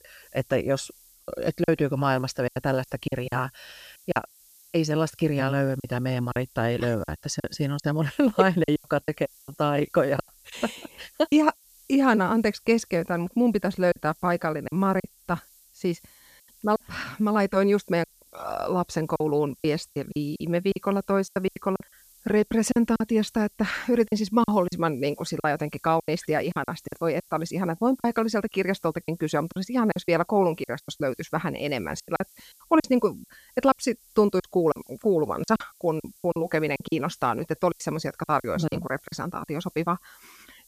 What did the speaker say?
että, et jos et löytyykö maailmasta vielä tällaista kirjaa. Ja, ei sellaista kirjaa löyä, mitä meidän Maritta ei löyä. Että se, siinä on sellainen lainen, joka tekee taikoja. Iha, ihana, anteeksi keskeytän, mutta mun pitäisi löytää paikallinen Maritta. Siis, mä, mä laitoin just meidän lapsen kouluun viesti viime viikolla, toissa viikolla representaatiosta, että yritin siis mahdollisimman niin sillä jotenkin kauniisti ja ihanasti, että voi, että olisi ihana, että voin paikalliselta kirjastoltakin kysyä, mutta olisi ihana, jos vielä koulun löytyisi vähän enemmän sillä, että, olisi niin kuin, että lapsi tuntuisi kuule- kuuluvansa, kun, kun, lukeminen kiinnostaa nyt, että olisi sellaisia, jotka tarjoaisivat niin sopiva,